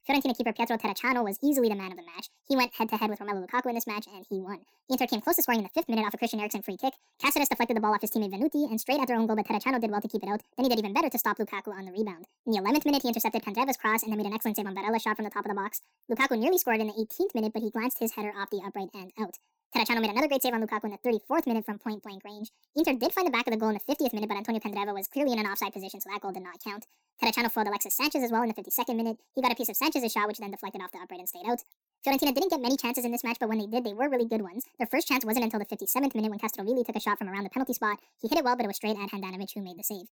Fiorentina keeper Pietro Terracciano was easily the man of the match. He went head to head with Romelu Lukaku in this match, and he won. Inter came close to scoring in the fifth minute off a Christian Eriksen free kick caceres deflected the ball off his teammate venuti and straight at their own goal but terachano did well to keep it out then he did even better to stop lukaku on the rebound in the 11th minute he intercepted Candreva's cross and then made an excellent save on barella's shot from the top of the box lukaku nearly scored in the 18th minute but he glanced his header off the upright and out terachano made another great save on lukaku in the 34th minute from point-blank range Inter did find the back of the goal in the 50th minute, but Antonio Candreva was clearly in an offside position, so that goal did not count. Terraciano foiled Alexis Sanchez as well in the 52nd minute. He got a piece of Sanchez's shot, which then deflected off the upright and stayed out. Fiorentina didn't get many chances in this match, but when they did, they were really good ones. Their first chance wasn't until the 57th minute when Castrovilli took a shot from around the penalty spot. He hit it well, but it was straight at Handanovic who made the save.